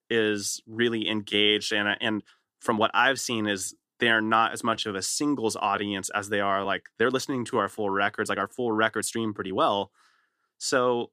is really engaged and, and from what i've seen is they're not as much of a singles audience as they are like they're listening to our full records like our full records stream pretty well so